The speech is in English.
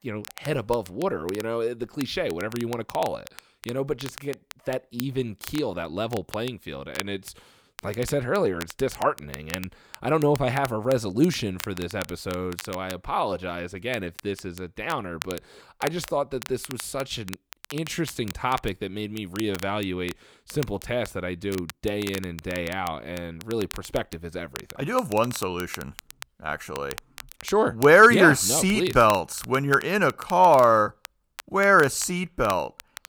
you know, head above water, you know, the cliche, whatever you want to call it, you know, but just get that even keel, that level playing field. And it's, like I said earlier, it's disheartening. And I don't know if I have a resolution for this episode. So, I apologize again if this is a downer, but I just thought that this was such an. Interesting topic that made me reevaluate simple tasks that I do day in and day out, and really perspective is everything. I do have one solution, actually. Sure. Wear yeah, your seat no, belts when you're in a car. Wear a seatbelt.